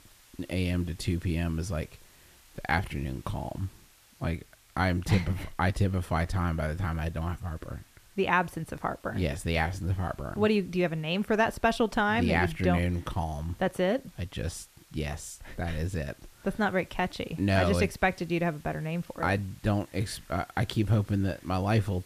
a.m. to two p.m. as like the afternoon calm. Like I'm tip I typify time by the time I don't have heartburn. The absence of heartburn. Yes, the absence of heartburn. What do you do? You have a name for that special time? The afternoon calm. That's it. I just. Yes, that is it that's not very catchy no I just it, expected you to have a better name for it I don't ex- I keep hoping that my life will